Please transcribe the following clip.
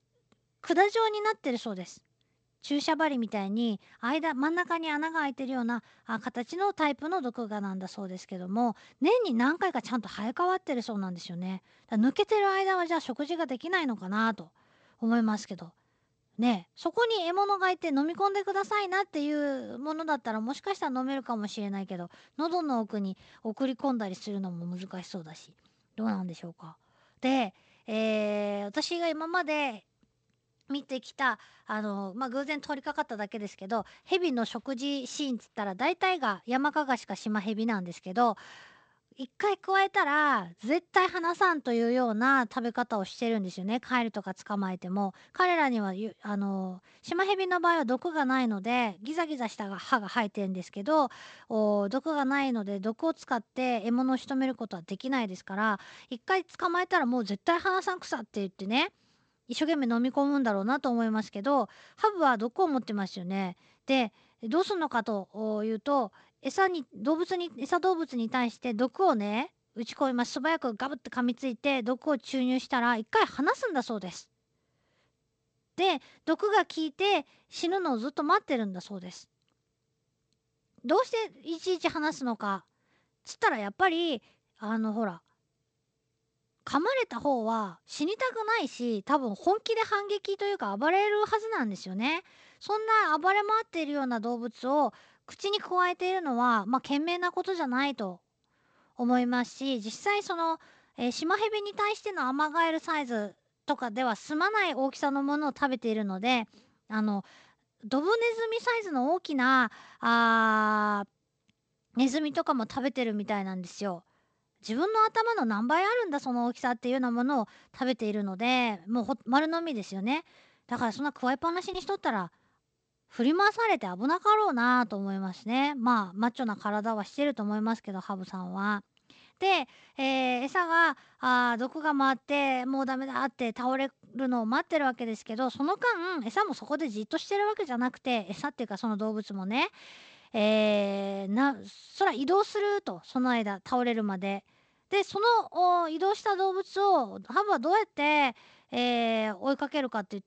、管状になってるそうです。注射針みたいに、間、真ん中に穴が開いてるような形のタイプの毒画なんだそうですけども、年に何回かちゃんと生え変わってるそうなんですよね。だから抜けてる間はじゃあ食事ができないのかなと思いますけど。ねそこに獲物がいて飲み込んでくださいなっていうものだったらもしかしたら飲めるかもしれないけど、喉の奥に送り込んだりするのも難しそうだし、どうなんでしょうか。で、えー、私が今まで見てきたあの、まあ、偶然通りかかっただけですけどヘビの食事シーンって言ったら大体が山加ガしかシマヘビなんですけど一回食わえたら絶対花さんというような食べ方をしてるんですよねカエルとか捕まえても彼らにはあのシマヘビの場合は毒がないのでギザギザした歯が生えてるんですけどお毒がないので毒を使って獲物をしとめることはできないですから一回捕まえたらもう絶対花さん草って言ってね一生懸命飲み込むんだろうなと思いますけどハブは毒を持ってますよね。でどうするのかというと餌に動物に餌動物に対して毒をね打ち込みます。素早くガブって噛みついて毒を注入したら一回話すんだそうです。で毒が効いて死ぬのをずっと待ってるんだそうです。どうしていちいち話すのかつったらやっぱりあのほら噛まれた方は死にたくないし、多分本気で反撃というか暴れるはずなんですよね。そんな暴れ回っているような動物を口に加えているのは、ま、懸命なことじゃないと思いますし、実際その、えー、シマヘビに対してのアマガエルサイズとかでは済まない大きさのものを食べているので、あの、ドブネズミサイズの大きな、あネズミとかも食べてるみたいなんですよ。自分の頭の何倍あるんだその大きさっていうようなものを食べているのでもう丸のみですよねだからそんな食わいっぱなしにしとったら振り回されて危なかろうなと思いますねまあマッチョな体はしてると思いますけどハブさんはで、えー、餌が毒が回ってもうダメだって倒れるのを待ってるわけですけどその間餌もそこでじっとしてるわけじゃなくて餌っていうかその動物もね、えー、な、そ空移動するとその間倒れるまででその移動した動物をハブはどうやって、えー、追いかけるかって言